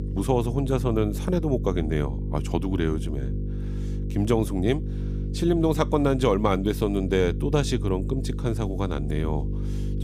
무서워서 혼자서는 산에도 못 가겠네요. 아, 저도 그래요 요즘에. 김정숙님 신림동 사건 난지 얼마 안 됐었는데 또 다시 그런 끔찍한 사고가 났네요.